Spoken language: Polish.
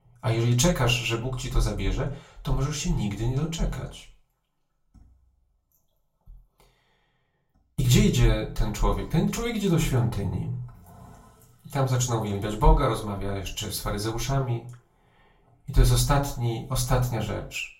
A jeżeli czekasz, że Bóg ci to zabierze, to możesz się nigdy nie doczekać. I gdzie idzie ten człowiek? Ten człowiek idzie do świątyni. I tam zaczyna uwielbiać Boga, rozmawia jeszcze z faryzeuszami. I to jest ostatni, ostatnia rzecz.